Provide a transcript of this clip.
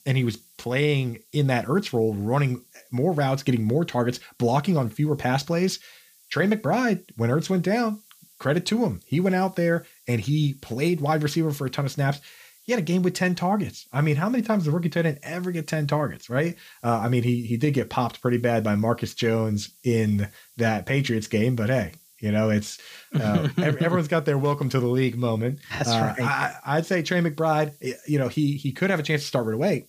and he was playing in that Earths role, running more routes, getting more targets, blocking on fewer pass plays. Trey McBride when Earths went down credit to him he went out there and he played wide receiver for a ton of snaps. He had a game with 10 targets i mean how many times the rookie tight end ever get 10 targets right uh i mean he he did get popped pretty bad by marcus jones in that patriots game but hey you know it's uh, ev- everyone's got their welcome to the league moment that's uh, right I, i'd say trey mcbride you know he he could have a chance to start right away